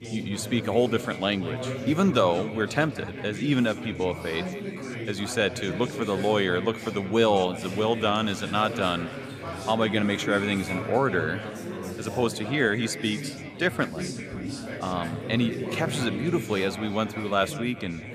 As you said, to look for the lawyer, look for the will. Is the will done? Is it not done? How am I going to make sure everything is in order? As opposed to here, he speaks differently, Um, and he captures it beautifully. As we went through last week in